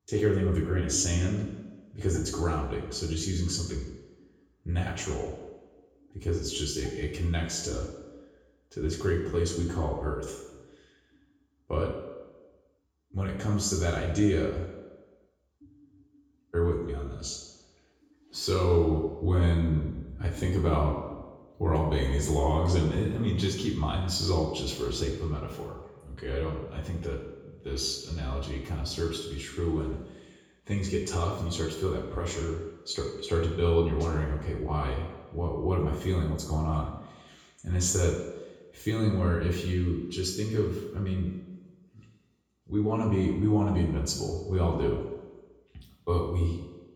take everything with a grain of sand because it's grounding so just using something natural because it's just it, it connects to to this great place we call earth but when it comes to that idea, bear with me on this. So when I think about we're all being these logs, and I mean, just keep in mind this is all just for the sake of a metaphor. Okay, I don't. I think that this analogy kind of serves to be true when things get tough and you start to feel that pressure start start to build, and you're wondering, okay, why? What? What am I feeling? What's going on? And it's that feeling where if you just think of, I mean. We want to be we want to be invincible we all do but we